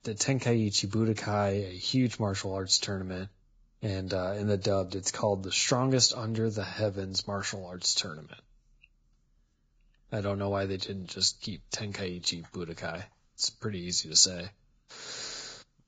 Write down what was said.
the Tenkaichi Budokai, a huge martial arts tournament. And uh, in the dubbed, it's called the Strongest Under the Heavens Martial Arts Tournament. I don't know why they didn't just keep Tenkaichi Budokai. It's pretty easy to say.